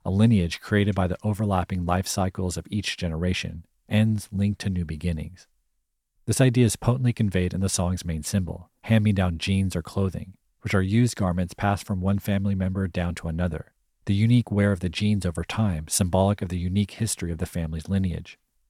a lineage created by the overlapping life cycles of each generation, ends linked to new beginnings. This idea is potently conveyed in the song's main symbol, hand me down jeans or clothing, which are used garments passed from one family member down to another, the unique wear of the jeans over time, symbolic of the unique history of the family's lineage.